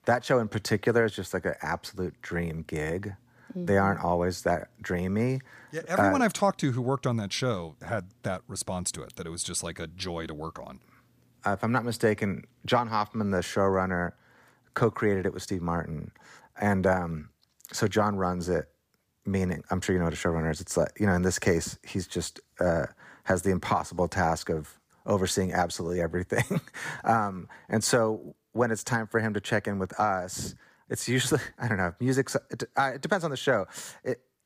That show in particular is just like an absolute dream gig. Mm-hmm. They aren't always that dreamy. Yeah, everyone uh, I've talked to who worked on that show had that response to it, that it was just like a joy to work on. Uh, if I'm not mistaken, John Hoffman, the showrunner, co created it with Steve Martin. And, um, so John runs it, meaning I'm sure you know what a showrunner is. It's like you know, in this case, he's just uh, has the impossible task of overseeing absolutely everything. um, and so, when it's time for him to check in with us, it's usually I don't know, music. It, uh, it depends on the show. It,